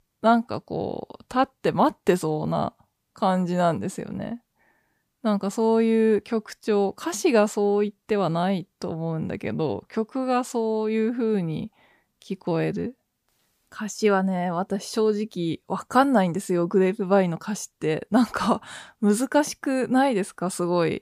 なんかこう、立って待ってそうな感じなんですよね。なんかそういう曲調、歌詞がそう言ってはないと思うんだけど、曲がそういう風に聞こえる。歌詞はね、私正直わかんないんですよ、グレープバインの歌詞って。なんか難しくないですかすごい